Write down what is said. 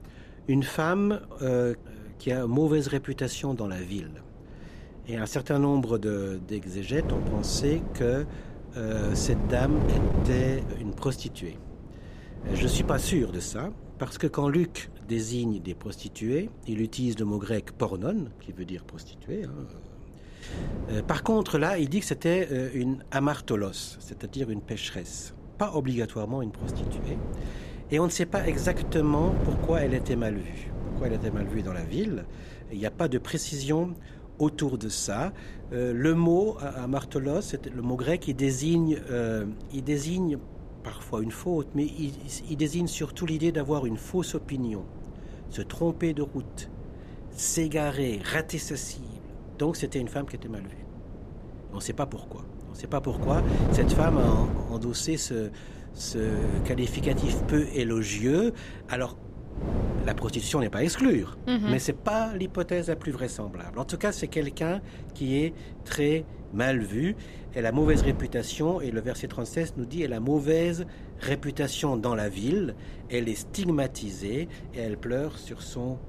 une femme qui a une mauvaise réputation dans la ville. Et un certain nombre d'exégètes ont pensé que cette dame était une prostituée. Je ne suis pas sûr de ça. Parce que quand Luc désigne des prostituées, il utilise le mot grec pornon, qui veut dire prostituée. Euh, par contre, là, il dit que c'était une amartolos, c'est-à-dire une pécheresse, pas obligatoirement une prostituée. Et on ne sait pas exactement pourquoi elle était mal vue. Pourquoi elle était mal vue dans la ville Il n'y a pas de précision autour de ça. Euh, le mot amartolos, c'est le mot grec, il désigne. Euh, il désigne parfois une faute mais il, il désigne surtout l'idée d'avoir une fausse opinion se tromper de route s'égarer rater sa cible donc c'était une femme qui était mal vue et on ne sait pas pourquoi on ne sait pas pourquoi cette femme a endossé ce, ce qualificatif peu élogieux alors la prostitution n'est pas exclue. exclure, mmh. mais c'est pas l'hypothèse la plus vraisemblable. En tout cas, c'est quelqu'un qui est très mal vu. Elle a mauvaise réputation, et le verset 36 nous dit elle a mauvaise réputation dans la ville, elle est stigmatisée et elle pleure sur son